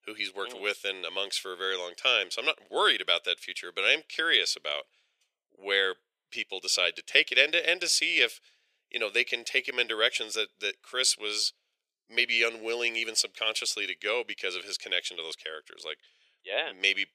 who he's worked mm. with and amongst for a very long time so I'm not worried about that future but I'm curious about where people decide to take it and to and to see if you know they can take him in directions that that Chris was maybe unwilling even subconsciously to go because of his connection to those characters like yeah maybe